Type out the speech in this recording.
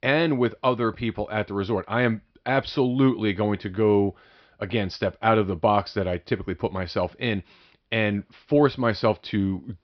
and with other people at the resort. I am absolutely going to go again, step out of the box that I typically put myself in and force myself to